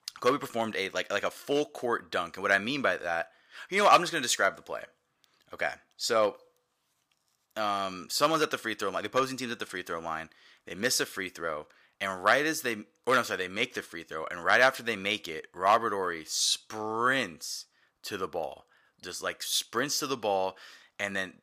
Kobe performed a like like a full court dunk, and what I mean by that, you know, what? I'm just going to describe the play. Okay. So, um, someone's at the free throw line. The opposing team's at the free throw line. They miss a free throw, and right as they—or no, sorry—they make the free throw, and right after they make it, Robert Ory sprints to the ball, just like sprints to the ball, and then